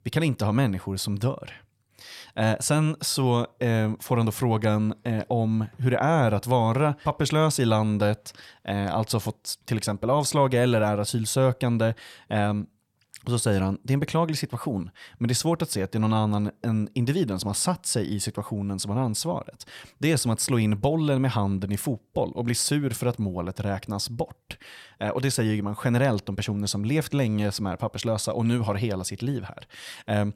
Vi kan inte ha människor som dör.” Sen så får han då frågan om hur det är att vara papperslös i landet, alltså fått till exempel avslag eller är asylsökande. Och Så säger han, det är en beklaglig situation, men det är svårt att se att det är någon annan än individen som har satt sig i situationen som har ansvaret. Det är som att slå in bollen med handen i fotboll och bli sur för att målet räknas bort. Eh, och Det säger Ygeman generellt om personer som levt länge, som är papperslösa och nu har hela sitt liv här.